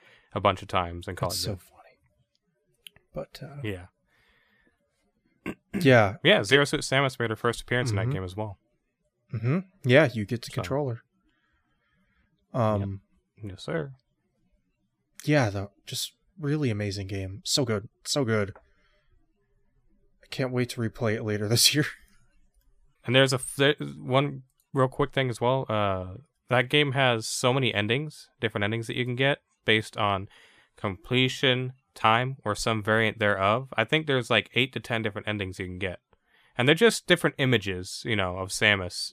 a bunch of times and calling That's So funny. But, uh, Yeah. yeah. Yeah. Zero Suit Samus made her first appearance mm-hmm. in that game as well. Mm hmm. Yeah. You get the so. controller. Um. Yep. Yes, sir. Yeah, though. Just really amazing game. So good. So good. I can't wait to replay it later this year. and there's a there's one real quick thing as well. Uh. That game has so many endings, different endings that you can get based on completion time or some variant thereof i think there's like eight to ten different endings you can get and they're just different images you know of samus